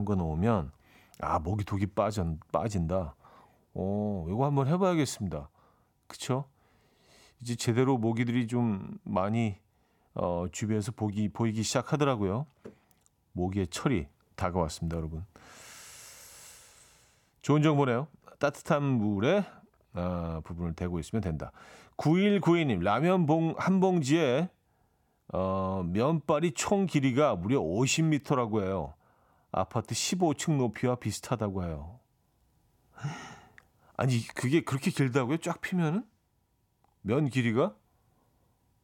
놓으면 아 모기 독이 빠 빠진, 빠진다. 어 이거 한번 해봐야겠습니다. 그렇죠? 이제 제대로 모기들이 좀 많이 어, 주변에서 보기 보이기 시작하더라고요. 모기의 철이 다가왔습니다, 여러분. 좋은 정보네요. 따뜻한 물에 아, 부분을 대고 있으면 된다. 9192님 라면봉 한 봉지에 어, 면발이 총 길이가 무려 50미터라고 해요. 아파트 15층 높이와 비슷하다고 해요. 아니 그게 그렇게 길다고요? 쫙 피면은? 면 길이가?